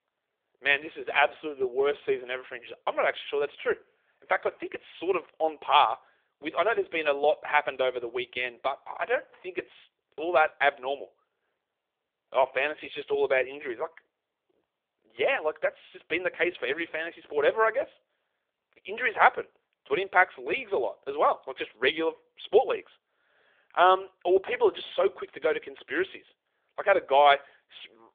Man, this is absolutely the worst season ever for injuries. I'm not actually sure that's true. In fact, I think it's sort of on par with. I know there's been a lot happened over the weekend, but I don't think it's. All that abnormal. Oh, fantasy is just all about injuries. Like, yeah, like that's just been the case for every fantasy sport ever, I guess. Injuries happen. It's what impacts leagues a lot as well. Like just regular sport leagues. Um, Or people are just so quick to go to conspiracies. Like I had a guy